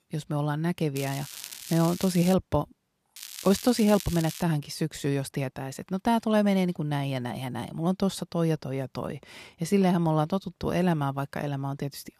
jos me ollaan näkeviä ja me on tosi helppo olisi tosi helppo mennä tähänkin syksyyn, jos tietäisit. että no tämä tulee menee niin kuin näin ja näin ja näin. Mulla on tossa toi ja toi ja toi. Ja silleenhän me ollaan totuttu elämään, vaikka elämä on tietysti